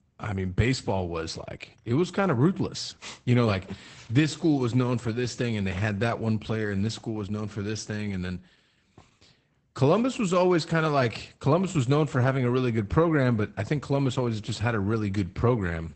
I mean, baseball was like, it was kind of ruthless. You know, like this school was known for this thing and they had that one player and this school was known for this thing. And then Columbus was always kind of like, Columbus was known for having a really good program, but I think Columbus always just had a really good program,